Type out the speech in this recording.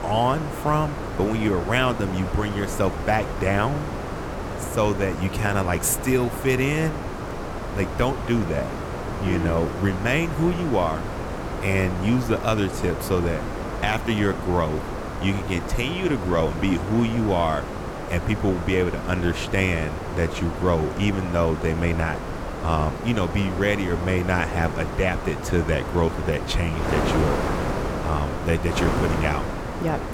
on from, but when you're around them, you bring yourself back down, so that you kind of like still fit in. Like, don't do that. Mm-hmm. You know, remain who you are, and use the other tips so that after your growth, you can continue to grow and be who you are, and people will be able to understand that you grow, even though they may not. Um, you know, be ready or may not have adapted to that growth or that change that you're um that, that you're putting out. Yep,